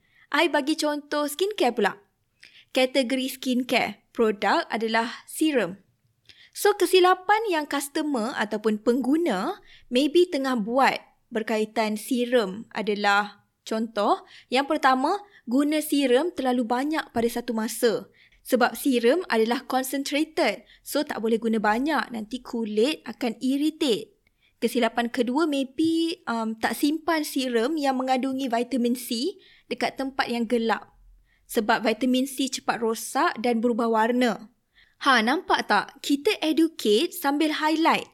I bagi contoh skincare pula. Kategori skincare, produk adalah serum. So kesilapan yang customer ataupun pengguna maybe tengah buat Berkaitan serum adalah contoh yang pertama guna serum terlalu banyak pada satu masa sebab serum adalah concentrated so tak boleh guna banyak nanti kulit akan irritate. Kesilapan kedua maybe um, tak simpan serum yang mengandungi vitamin C dekat tempat yang gelap sebab vitamin C cepat rosak dan berubah warna. Ha nampak tak kita educate sambil highlight